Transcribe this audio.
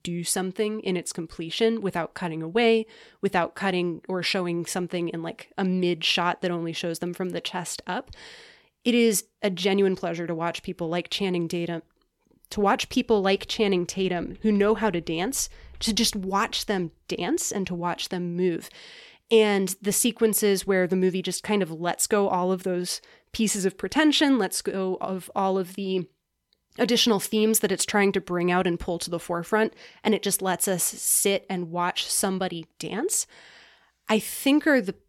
do something in its completion without cutting away, without cutting or showing something in like a mid shot that only shows them from the chest up. It is a genuine pleasure to watch people like Channing Tatum, to watch people like Channing Tatum who know how to dance, to just watch them dance and to watch them move. And the sequences where the movie just kind of lets go all of those pieces of pretension, lets go of all of the Additional themes that it's trying to bring out and pull to the forefront, and it just lets us sit and watch somebody dance, I think are the